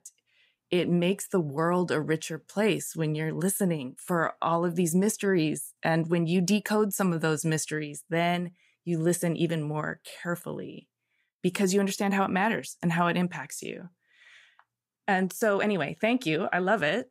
It makes the world a richer place when you're listening for all of these mysteries. And when you decode some of those mysteries, then you listen even more carefully because you understand how it matters and how it impacts you. And so, anyway, thank you. I love it.